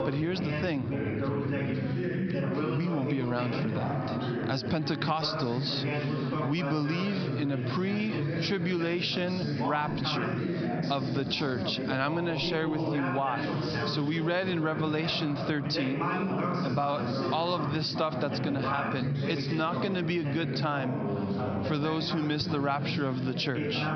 But here's the thing. We won't be around for that. As Pentecostals, we believe in a pre tribulation rapture of the church. And I'm going to share with you why. So, we read in Revelation 13 about all of this stuff that's going to happen. It's not going to be a good time for those who miss the rapture of the church.